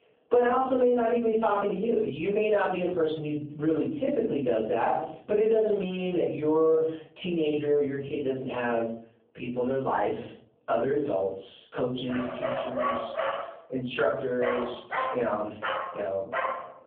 but also may not even be talking to you. You may not be a person who really typically does that, but it doesn't mean that your teenager or your kid doesn't have people in their life, other adults, coaches, teachers, instructors. You know, you know,